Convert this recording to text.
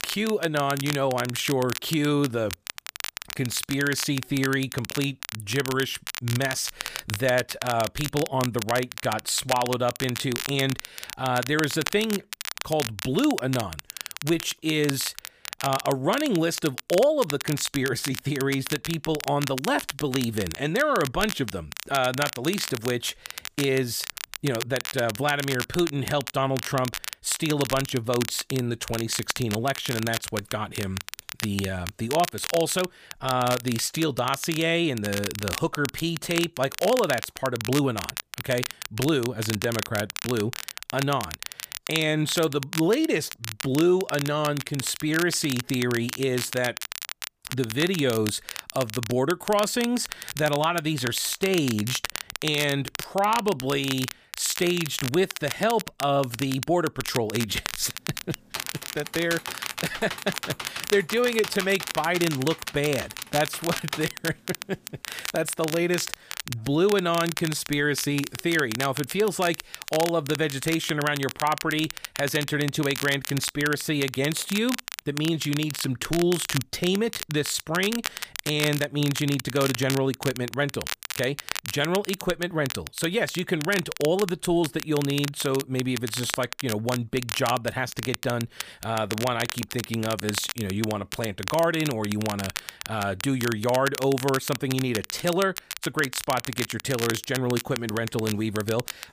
Q Anon, you know, I'm sure Q, the conspiracy theory, complete gibberish mess that uh, people on the right got swallowed up into. And uh, there is a thing called Blue Anon, which is. Uh, a running list of all of the conspiracy theories that people on the left believe in, and there are a bunch of them, uh, not the least of which is you know that uh, Vladimir Putin helped Donald Trump steal a bunch of votes in the 2016 election, and that's what got him the uh, the office also uh, the Steele dossier and the the hooker p tape like all of that's part of blue anon, okay, blue as in Democrat blue anon. And so the latest blue anon conspiracy theory is that the videos of the border crossings, that a lot of these are staged and probably staged with the help of the Border Patrol agents. that they're they're doing it to make Biden look bad. That's what they're that's the latest blue and on conspiracy theory. Now if it feels like all of the vegetation around your property has entered into a grand conspiracy against you, that means you need some tools to tame it this spring and that means you need to go to General Equipment Rental. OK, general equipment rental. So, yes, you can rent all of the tools that you'll need. So maybe if it's just like, you know, one big job that has to get done. Uh, the one I keep thinking of is, you know, you want to plant a garden or you want to uh, do your yard over or something. You need a tiller. It's a great spot to get your tillers, general equipment rental in Weaverville.